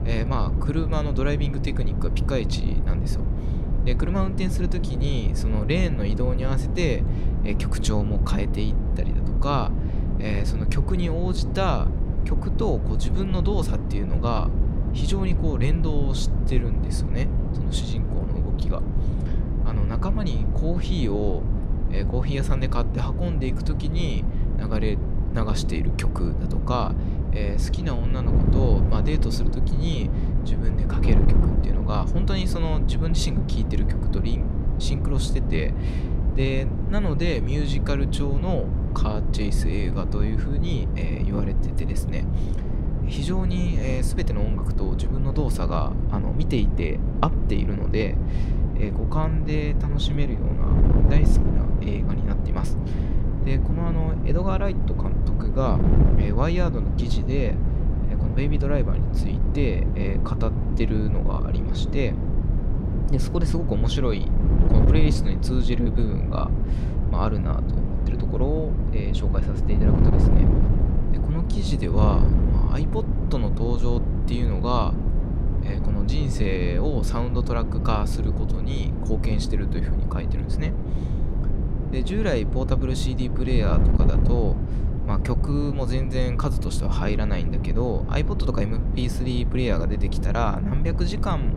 えまあ車のドライビングテクニックはピカイチなんですよで車を運転する時にそのレーンの移動に合わせて曲調も変えていったりだとかえー、その曲に応じた曲とこう自分の動作っていうのが非常にこう連動してるんですよねその主人公の動きが。あの仲間にコーヒーを、えー、コーヒー屋さんで買って運んでいく時に流,れ流している曲だとか、えー、好きな女の子と、まあ、デートする時に自分で書ける曲っていうのが本当にそに自分自身が聴いてる曲とリンシンクロしててでなのでミュージカル調のカーチェイス映画というふうに言われててですね非常に全ての音楽と自分の動作があの見ていて合っているので五感で楽しめるような大好きな映画になっていますでこの,あのエドガー・ライト監督がワイヤードの記事でこのベイビードライバーについて語ってるのがありましてでそこですごく面白いこのプレイリストに通じる部分がまあ、あるるなとと思ってるところを、えー、紹介させていただくとですねでこの記事では、まあ、iPod の登場っていうのが、えー、この人生をサウンドトラック化することに貢献してるというふうに書いてるんですねで従来ポータブル CD プレイヤーとかだと、まあ、曲も全然数としては入らないんだけど iPod とか MP3 プレイヤーが出てきたら何百時間